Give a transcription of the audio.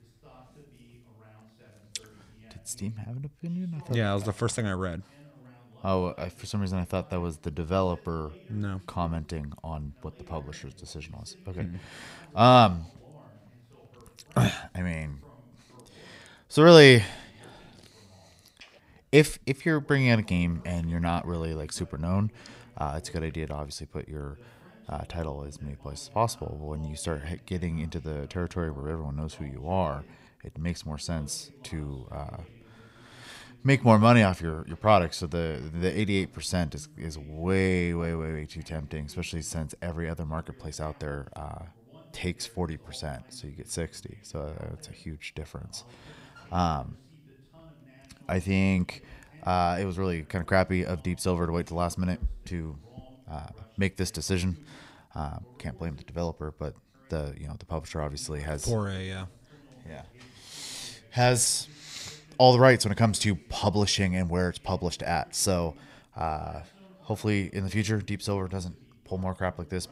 Did Steam have an opinion? I yeah, that was know. the first thing I read. Oh, I, for some reason I thought that was the developer. No. Commenting on what the publisher's decision was. Okay. Mm-hmm. Um. I mean. So really, if if you're bringing out a game and you're not really like super known, uh, it's a good idea to obviously put your. Uh, title as many places as possible when you start getting into the territory where everyone knows who you are it makes more sense to uh, make more money off your, your products so the, the 88% is, is way way way way too tempting especially since every other marketplace out there uh, takes 40% so you get 60 so it's a huge difference um, i think uh, it was really kind of crappy of deep silver to wait till the last minute to uh, make this decision. Uh, can't blame the developer, but the you know the publisher obviously has A, yeah, yeah has all the rights when it comes to publishing and where it's published at. So uh, hopefully in the future, Deep Silver doesn't pull more crap like this.